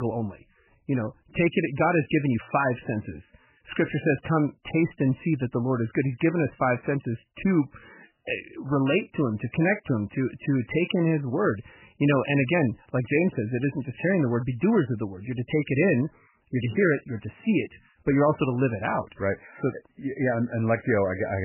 only. You know, take it. God has given you five senses. Scripture says, "Come, taste and see that the Lord is good." He's given us five senses to. Relate to him, to connect to him, to to take in his word, you know. And again, like James says, it isn't just hearing the word; be doers of the word. You're to take it in, you're to hear it, you're to see it, but you're also to live it out. Right. So, yeah. And lectio, I got, I